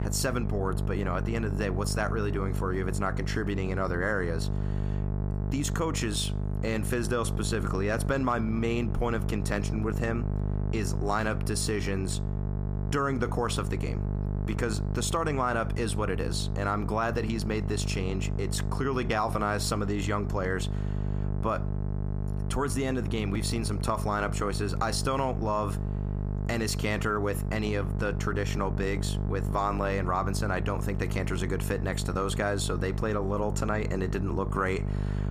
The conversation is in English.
had seven boards, but you know, at the end of the day, what's that really doing for you if it's not contributing in other areas? These coaches, and Fizdale specifically, that's been my main point of contention with him, is lineup decisions during the course of the game. Because the starting lineup is what it is, and I'm glad that he's made this change. It's clearly galvanized some of these young players. But towards the end of the game, we've seen some tough lineup choices. I still don't love Ennis Cantor with any of the traditional bigs with Vonleigh and Robinson. I don't think that Cantor's a good fit next to those guys. So they played a little tonight and it didn't look great.